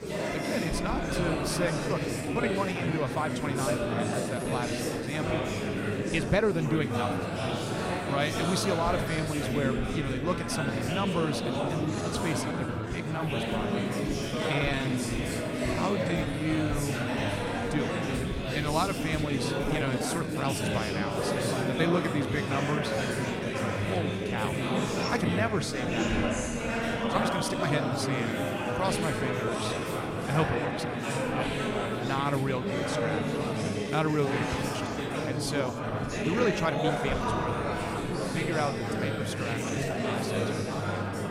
Again, it's not to say, look, putting money into a 529 plan as that last example is better than doing nothing. Sure. Right? And we see a lot of families where, you know, they look at some of these numbers and and let's face it, they're big numbers, Brian. And how do you do it? And a lot of families, you know, it's sort of paralysis by analysis. Mm-hmm. That they look at these big numbers and it's like, "Holy cow, I could never save that amount of money." So I'm just going to stick my head in the sand, cross my fingers, and hope it works out. Yeah. Not a real good strategy. No. Not a real good approach to it. And so we really try to meet families where they are, figure out the type of strategies that will make sense for their family